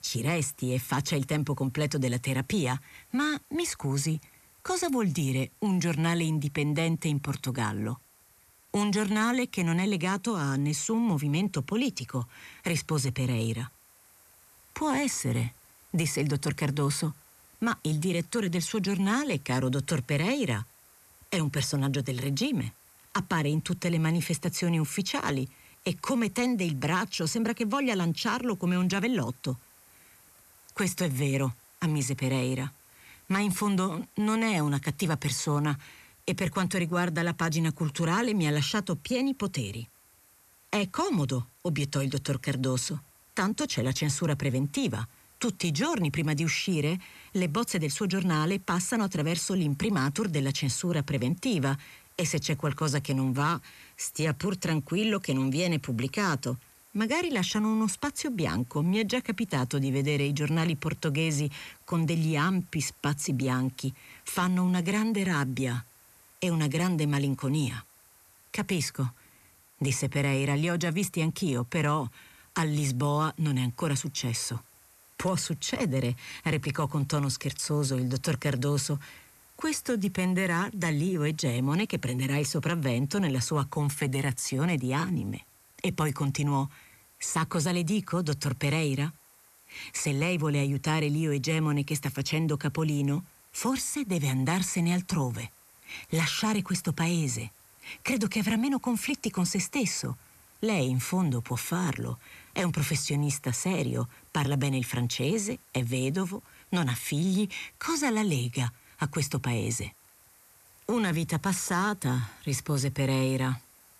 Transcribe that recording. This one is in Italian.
ci resti e faccia il tempo completo della terapia. Ma, mi scusi, cosa vuol dire un giornale indipendente in Portogallo? Un giornale che non è legato a nessun movimento politico, rispose Pereira. Può essere, disse il dottor Cardoso, ma il direttore del suo giornale, caro dottor Pereira, è un personaggio del regime, appare in tutte le manifestazioni ufficiali e come tende il braccio sembra che voglia lanciarlo come un giavellotto. Questo è vero, ammise Pereira, ma in fondo non è una cattiva persona e per quanto riguarda la pagina culturale mi ha lasciato pieni poteri. È comodo, obiettò il dottor Cardoso, tanto c'è la censura preventiva. Tutti i giorni prima di uscire, le bozze del suo giornale passano attraverso l'imprimatur della censura preventiva e se c'è qualcosa che non va, stia pur tranquillo che non viene pubblicato. Magari lasciano uno spazio bianco. Mi è già capitato di vedere i giornali portoghesi con degli ampi spazi bianchi. Fanno una grande rabbia e una grande malinconia. Capisco, disse Pereira, li ho già visti anch'io, però a Lisboa non è ancora successo. «Può succedere», replicò con tono scherzoso il dottor Cardoso, «questo dipenderà dall'Io Egemone che prenderà il sopravvento nella sua confederazione di anime». E poi continuò «Sa cosa le dico, dottor Pereira? Se lei vuole aiutare l'Io Egemone che sta facendo capolino, forse deve andarsene altrove, lasciare questo paese, credo che avrà meno conflitti con se stesso». Lei, in fondo, può farlo. È un professionista serio, parla bene il francese, è vedovo, non ha figli. Cosa la lega a questo paese? Una vita passata, rispose Pereira.